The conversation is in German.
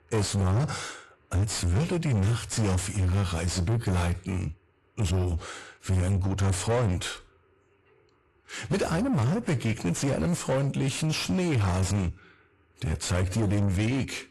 Es war, als würde die Nacht sie auf ihrer Reise begleiten, so wie ein guter Freund. Mit einem Mal begegnet sie einem freundlichen Schneehasen, der zeigt ihr den Weg.